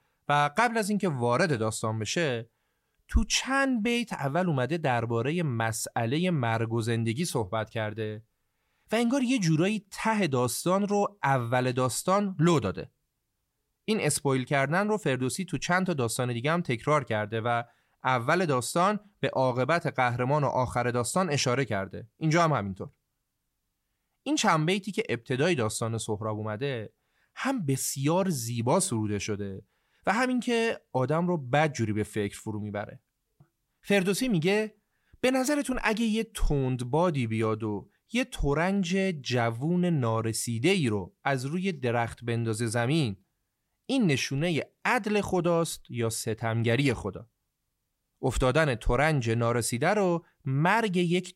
و قبل از اینکه وارد داستان بشه تو چند بیت اول اومده درباره مسئله مرگ و زندگی صحبت کرده و انگار یه جورایی ته داستان رو اول داستان لو داده این اسپویل کردن رو فردوسی تو چند تا داستان دیگه هم تکرار کرده و اول داستان به عاقبت قهرمان و آخر داستان اشاره کرده اینجا هم همینطور این چنبیتی که ابتدای داستان سهراب اومده هم بسیار زیبا سروده شده و همین که آدم رو بد جوری به فکر فرو میبره فردوسی میگه به نظرتون اگه یه توند بادی بیاد و یه تورنج جوون نارسیده ای رو از روی درخت بندازه زمین این نشونه ی عدل خداست یا ستمگری خدا افتادن تورنج نارسیده رو مرگ